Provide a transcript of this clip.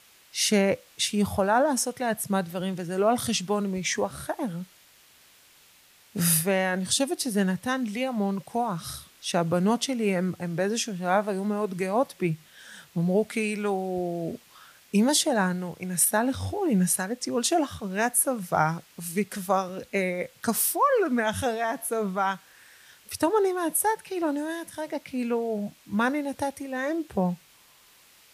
ש, שהיא יכולה לעשות לעצמה דברים וזה לא על חשבון מישהו אחר. ואני חושבת שזה נתן לי המון כוח שהבנות שלי הן באיזשהו שלב היו מאוד גאות בי. הם אמרו כאילו אימא שלנו היא נסעה לחו"ל, היא נסעה לטיול של אחרי הצבא והיא וכבר אה, כפול מאחרי הצבא. פתאום אני מהצד כאילו אני אומרת רגע כאילו מה אני נתתי להם פה?